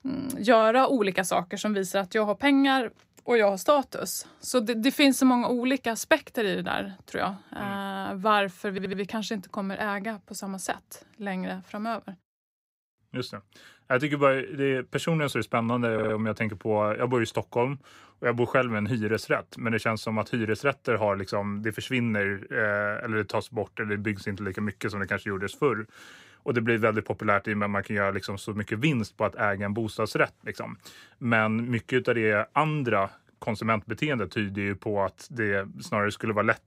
göra olika saker som visar att jag har pengar och jag har status. Så det, det finns så många olika aspekter i det där, tror jag. Mm. Eh, varför vi kanske inte kommer äga på samma sätt längre framöver. Just det. Jag tycker bara, det är, personligen så är det spännande om jag tänker på, jag bor i Stockholm och jag bor själv i en hyresrätt. Men det känns som att hyresrätter har liksom, det försvinner eh, eller det tas bort eller det byggs inte lika mycket som det kanske gjordes förr. Och det blir väldigt populärt i och med att man kan göra liksom så mycket vinst på att äga en bostadsrätt. Liksom. Men mycket av det andra konsumentbeteendet tyder ju på att det snarare skulle vara